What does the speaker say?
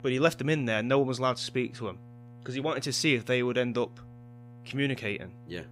But he left them in there. And no one was allowed to speak to him because he wanted to see if they would end up communicating. Yeah.